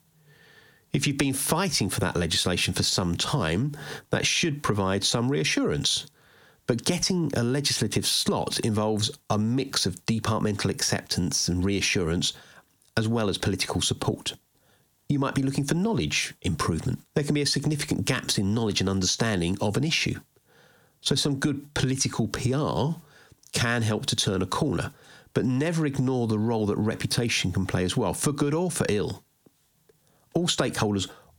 If you've been fighting for that legislation for some time, that should provide some reassurance. But getting a legislative slot involves a mix of departmental acceptance and reassurance, as well as political support. You might be looking for knowledge improvement. There can be a significant gaps in knowledge and understanding of an issue. So, some good political PR can help to turn a corner, but never ignore the role that reputation can play as well, for good or for ill. All stakeholders